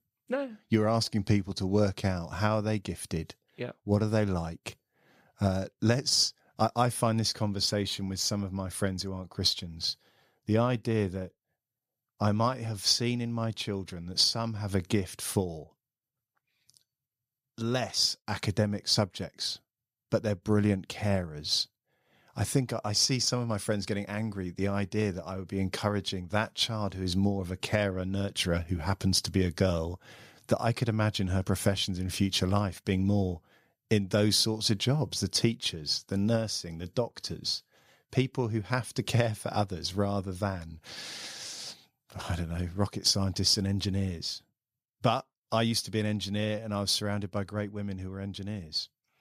No, you're asking people to work out how are they gifted. Yeah. What are they like? Uh, let's. I, I find this conversation with some of my friends who aren't Christians. The idea that I might have seen in my children that some have a gift for. Less academic subjects, but they're brilliant carers. I think I see some of my friends getting angry at the idea that I would be encouraging that child who is more of a carer, nurturer, who happens to be a girl, that I could imagine her professions in future life being more in those sorts of jobs the teachers, the nursing, the doctors, people who have to care for others rather than, I don't know, rocket scientists and engineers. But I used to be an engineer and I was surrounded by great women who were engineers.